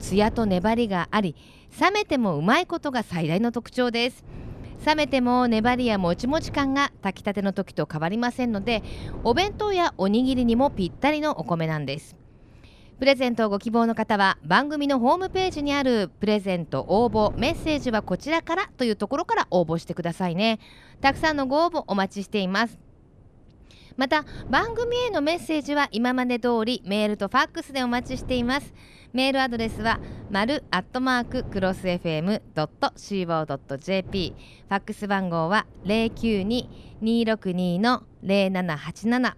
ヤと粘りがあり、冷めてもうまいことが最大の特徴です。冷めても粘りやもちもち感が炊き立ての時と変わりませんので、お弁当やおにぎりにもぴったりのお米なんです。プレゼントをご希望の方は、番組のホームページにあるプレゼント応募メッセージはこちらからというところから応募してくださいね。たくさんのご応募お待ちしています。また番組へのメッセージは今まで通りメールとファックスでお待ちしています。メールアドレスは「丸アットマークロス FM.co.jp」ファックス番号は092-262-0787とな